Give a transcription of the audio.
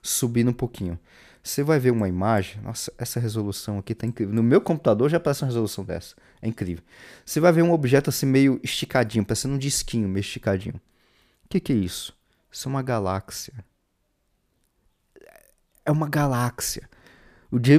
subindo um pouquinho. Você vai ver uma imagem. Nossa, essa resolução aqui tá incrível. No meu computador já aparece uma resolução dessa. É incrível. Você vai ver um objeto assim, meio esticadinho, parecendo um disquinho, meio esticadinho. O que, que é isso? Isso é uma galáxia. É uma galáxia. O